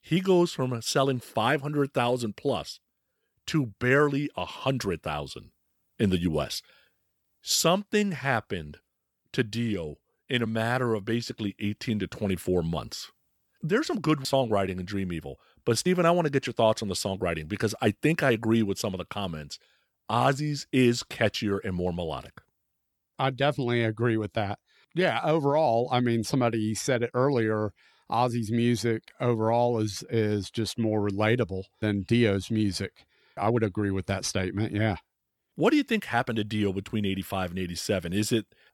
he goes from selling 500,000 plus to barely 100,000 in the US. Something happened to Dio in a matter of basically 18 to 24 months. There's some good songwriting in Dream Evil, but Stephen, I want to get your thoughts on the songwriting because I think I agree with some of the comments. Ozzy's is catchier and more melodic. I definitely agree with that. Yeah, overall, I mean, somebody said it earlier. Ozzy's music overall is is just more relatable than Dio's music. I would agree with that statement. Yeah. What do you think happened to Dio between '85 and '87? Is it